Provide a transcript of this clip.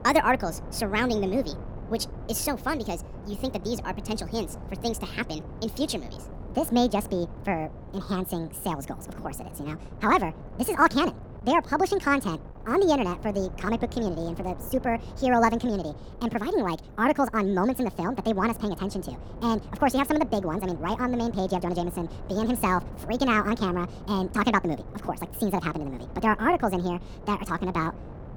other articles surrounding the movie, which is so fun because you think that these are potential hints for things to happen in future movies. This may just be for enhancing sales goals. Of course, it is, you know. However, this is all canon. They are publishing content on the internet for the comic book community and for the superhero loving community and providing like articles on moments in the film that they want us paying attention to. And of course, you have some of the big ones. I mean, right on the main page, you have Jonah Jameson being himself, freaking out on camera and talking about the movie, of course, like the scenes that have happened in the movie. But there are articles in here that are talking about